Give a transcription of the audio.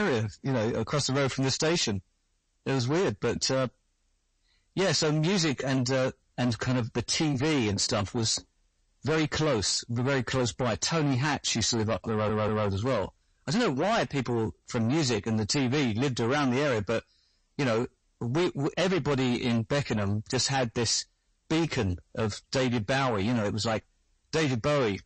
you know, across the road from the station. It was weird, but uh, yeah. So music and uh, and kind of the TV and stuff was. Very close, very close by. Tony Hatch used to live up the road as well. I don't know why people from music and the TV lived around the area, but you know, we w- everybody in Beckenham just had this beacon of David Bowie. You know, it was like David Bowie